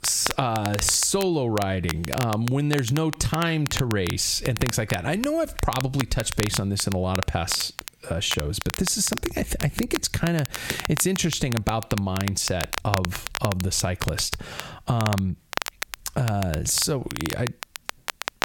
uh, solo riding, um, when there's no time to race and things like that. I know I've probably touched base on this in a lot of past uh, shows, but this is something I, th- I think it's kind of, it's interesting about the mindset of, of the cyclist. Um, uh, so I,